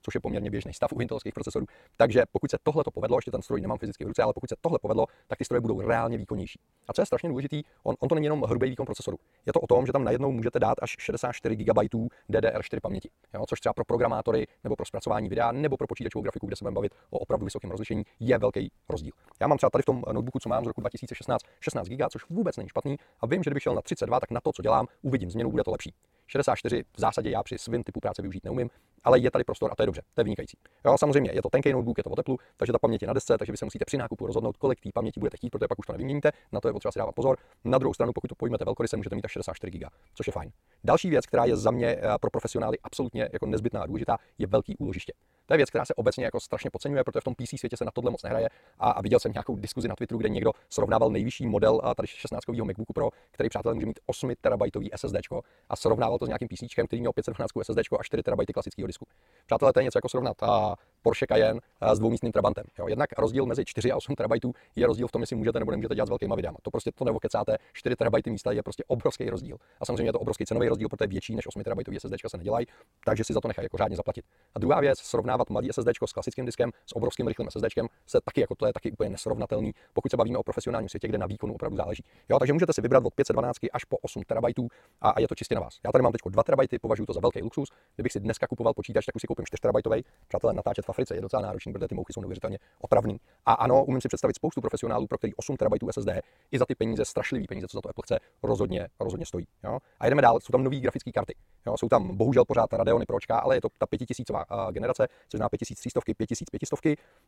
což je poměrně běžný stav u Intelovských procesorů. Takže pokud se tohle to povedlo, ještě ten stroj nemám fyzicky v ruce, ale pokud se tohle povedlo, tak ty stroje budou reálně výkonnější. A co je strašně důležitý, on, on to není jenom hrubý výkon procesoru. Je to o tom, že tam najednou můžete dát až 64 GB DDR4 paměti. Jo, což třeba pro programátory nebo pro zpracování videa, nebo pro počítačovou grafiku, kde se budeme bavit o opravdu vysokém rozlišení, je velký rozdíl. Já mám třeba tady v tom notebooku, co mám z roku 2016, 16 GB, což vůbec není špatný, a vím, že kdybych šel na 32, tak na to, co dělám, uvidím změnu, bude to lepší. 64 v zásadě já při svým typu práce využít neumím, ale je tady prostor a to je dobře, to je vynikající. Jo, no, samozřejmě je to tenkej notebook, je to o takže ta paměť je na desce, takže vy se musíte při nákupu rozhodnout, kolik té paměti budete chtít, protože pak už to nevyměníte, na to je potřeba si dávat pozor. Na druhou stranu, pokud to pojmete velkory, se můžete mít až 64 GB, což je fajn. Další věc, která je za mě pro profesionály absolutně jako nezbytná a důležitá, je velký úložiště. To je věc, která se obecně jako strašně podceňuje, protože v tom PC světě se na tohle moc nehraje. A viděl jsem nějakou diskuzi na Twitteru, kde někdo srovnával nejvyšší model a tady 16 MacBooku Pro, který přátelé může mít 8 TB SSD a srovnával to s nějakým PC, který měl 512 SSD a 4 TB klasického disku. Přátelé, to je něco jako srovnat a Porsche Cayenne a s dvoumístným trabantem. Jo. Jednak rozdíl mezi 4 a 8TB je rozdíl v tom, jestli můžete nebo nemůžete dělat s velkýma videáma. To prostě to neokecáte, 4TB místa je prostě obrovský rozdíl. A samozřejmě je to obrovský cenový rozdíl, protože větší než 8TB SSDčka se nedělají, takže si za to nechaj jako řádně zaplatit. A druhá věc, srovnávat malý SSDčko s klasickým diskem s obrovským rychlým SSDčkem, se taky, jako to je taky úplně nesrovnatelný, pokud se bavíme o profesionálním světě, kde na výkonu opravdu záleží. Jo, takže můžete si vybrat od 512 až po 8 TB a, a, je to čistě na vás. Já tady mám teď 2 TB, považuji to za velký luxus. Kdybych si dneska kupoval počítač, tak už si koupím 4 terabajtový. Přátelé, natáčet v Africe je docela náročný, protože ty mouchy jsou neuvěřitelně otravný. A ano, umím si představit spoustu profesionálů, pro který 8 TB SSD i za ty peníze, strašlivý peníze, co za to Apple chce, rozhodně, rozhodně stojí. Jo? A jedeme dál, jsou tam nové grafické karty. Jo? Jsou tam bohužel pořád Radeony Pročka, ale je to ta 5000 generace, což znamená 5300, 5500.